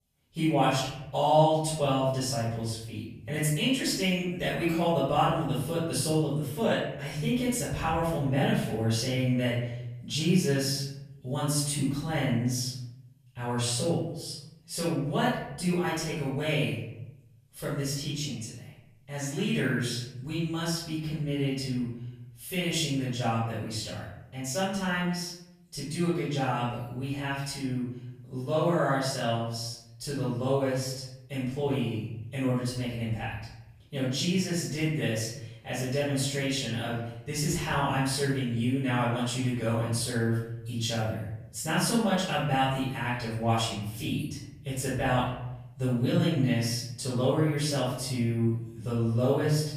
he washed all 12 disciples' feet. And it's interesting that we call the bottom of the foot the sole of the foot. I think it's a powerful metaphor saying that Jesus wants to cleanse our souls. So, what do I take away from this teaching today? As leaders, we must be committed to finishing the job that we start. And sometimes, to do a good job, we have to lower ourselves to the lowest employee. In order to make an impact, you know, Jesus did this as a demonstration of this is how I'm serving you. Now I want you to go and serve each other. It's not so much about the act of washing feet, it's about the willingness to lower yourself to the lowest